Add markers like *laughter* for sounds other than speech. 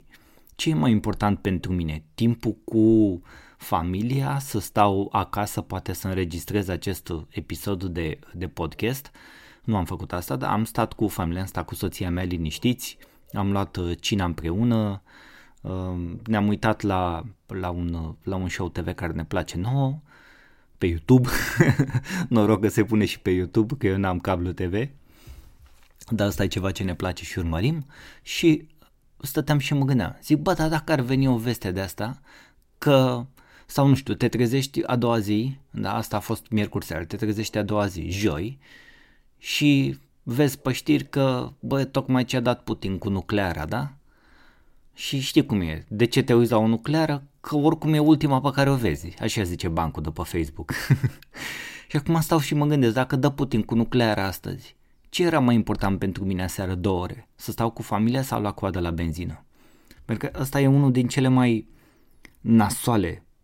Ce e mai important pentru mine? Timpul cu familia, să stau acasă, poate să înregistrez acest episod de, de podcast. Nu am făcut asta, dar am stat cu familia, am stat cu soția mea liniștiți, am luat cina împreună, ne-am uitat la, la, un, la un show TV care ne place nou pe YouTube, *laughs* noroc că se pune și pe YouTube, că eu n-am cablu TV, dar asta e ceva ce ne place și urmărim și stăteam și mă gândeam, zic, bă, da, dacă ar veni o veste de asta, că sau nu știu, te trezești a doua zi, da, asta a fost miercuri te trezești a doua zi, joi, și vezi pe știri că, bă, tocmai ce a dat Putin cu nucleara, da? Și știi cum e, de ce te uiți la o nucleară? Că oricum e ultima pe care o vezi, așa zice bancul după Facebook. *laughs* și acum stau și mă gândesc, dacă dă Putin cu nucleara astăzi, ce era mai important pentru mine aseară două ore? Să stau cu familia sau la coada la benzină? Pentru că ăsta e unul din cele mai nasoale